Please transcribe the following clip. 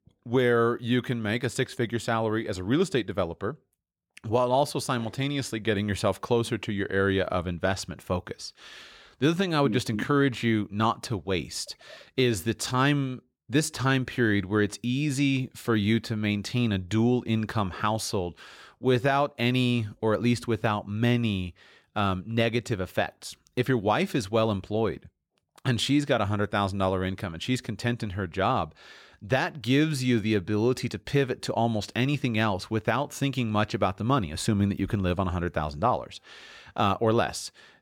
where you can make a six figure salary as a real estate developer while also simultaneously getting yourself closer to your area of investment focus. The other thing I would just encourage you not to waste is the time this time period where it's easy for you to maintain a dual income household without any or at least without many um, negative effects. If your wife is well employed and she's got a hundred thousand dollars income and she's content in her job, that gives you the ability to pivot to almost anything else without thinking much about the money, assuming that you can live on one hundred thousand uh, dollars or less.